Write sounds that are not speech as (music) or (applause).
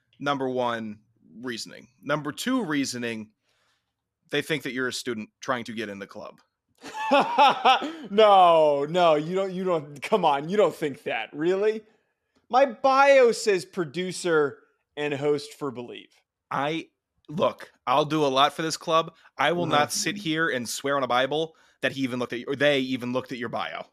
number 1 reasoning. Number 2 reasoning, they think that you're a student trying to get in the club. (laughs) no, no, you don't. You don't. Come on, you don't think that really? My bio says producer and host for believe. I look, I'll do a lot for this club. I will really? not sit here and swear on a Bible that he even looked at you or they even looked at your bio.